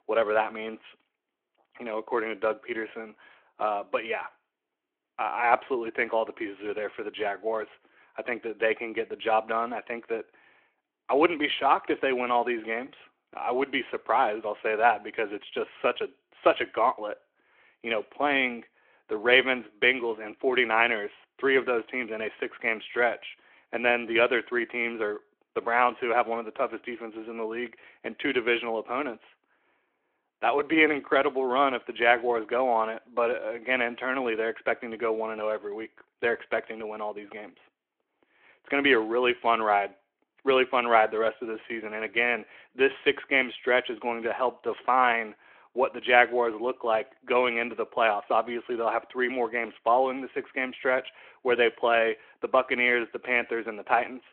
whatever that means you know according to doug peterson uh, but yeah i absolutely think all the pieces are there for the jaguars i think that they can get the job done i think that i wouldn't be shocked if they win all these games i would be surprised i'll say that because it's just such a such a gauntlet you know playing the Ravens, Bengals and 49ers, three of those teams in a 6 game stretch. And then the other three teams are the Browns who have one of the toughest defenses in the league and two divisional opponents. That would be an incredible run if the Jaguars go on it, but again internally they're expecting to go 1 and 0 every week. They're expecting to win all these games. It's going to be a really fun ride, really fun ride the rest of this season. And again, this 6 game stretch is going to help define what the Jaguars look like going into the playoffs. Obviously, they'll have three more games following the six game stretch where they play the Buccaneers, the Panthers, and the Titans.